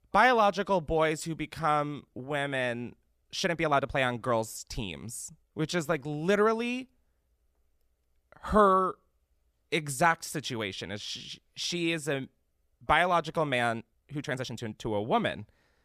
biological boys who become women shouldn't be allowed to play on girls' teams, which is like literally her exact situation. She is a biological man who transitioned to a woman.